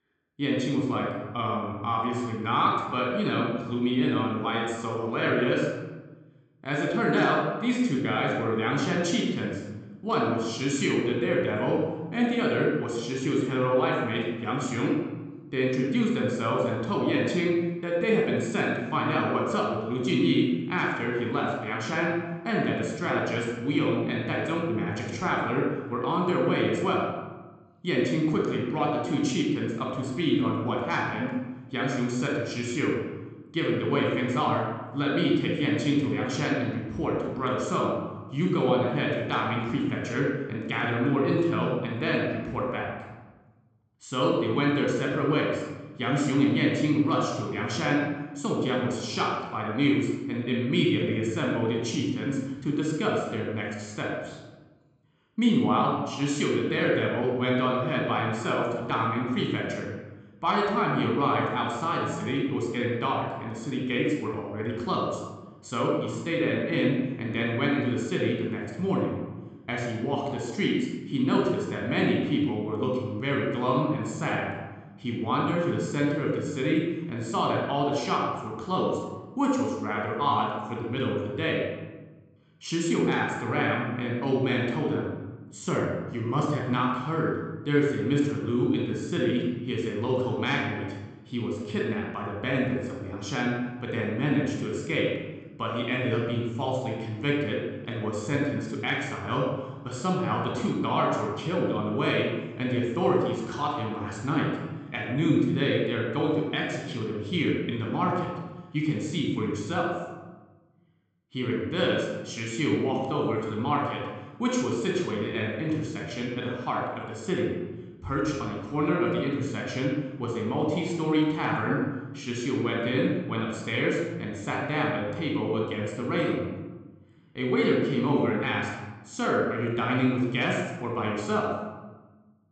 Yan Qing was like, um, obviously not, but you know, clue me in on why it's so hilarious. As it turned out, these two guys were Liangshan chieftains. One was Shi Xiu, the daredevil, and the other was Shi Xiu's hetero life Yang Xiong. They introduced themselves and told Yan Qing that they had been sent to find out what's up with Lu Jin Yi after he left Liangshan, and that the strategist Wu Yong and Dai Zong, the magic traveler, were on their way as well. Yan Qing quickly brought the two chieftains up to speed on what happened. Yang Xiong said to Shi Xiu, "Given the way things are, let me take Yan Qing to Liangshan and report to Brother Song. You go on ahead to Daming Prefecture and gather more intel, and then report back." So they went their separate ways. Yang Xiong and Yan Qing rushed to Liangshan. Song Jiang was shocked by the news and immediately assembled the chieftains to discuss their next steps. Meanwhile, Shi Xiu, the daredevil, went on ahead by himself to Daming Prefecture. By the time he arrived outside the city, it was getting dark and the city gates were already closed. So he stayed at an inn and then went into the city the next morning. As he walked the streets, he noticed that many people were looking very glum and sad. He wandered to the center of the city and saw that all the shops were closed, which was rather odd for the middle of the day. Shi Xiu asked around, and an old man told him sir, you must have not heard. there is a mr. lu in the city. he is a local magnate. he was kidnapped by the bandits of liangshan, but then managed to escape. but he ended up being falsely convicted and was sentenced to exile. but somehow the two guards were killed on the way and the authorities caught him last night. at noon today they are going to execute him here in the market. you can see for yourself. Hearing this, Shi Xiu walked over to the market, which was situated at an intersection at the heart of the city. Perched on a corner of the intersection was a multi story tavern. Shi Xiu went in, went upstairs, and sat down at a table against the railing. A waiter came over and asked, Sir, are you dining with guests or by yourself?